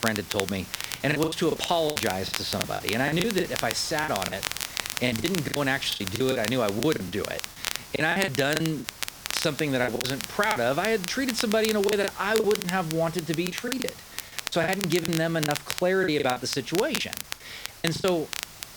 had told me and it was to apologize to somebody and I knew that if I sat on it and didn't go and actually do it I knew I wouldn't do it and I had done something that I wasn't proud of I had treated somebody in a way that I wouldn't have wanted to be treated so I hadn't given them enough clarity about the situation and so